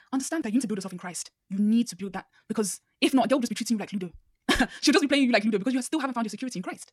understand that you need to build yourself in Christ, you need to build that, because if not, a girl will just be treating you like Ludo, she'll just be playing you like Ludo, because you still haven't found your security in Christ,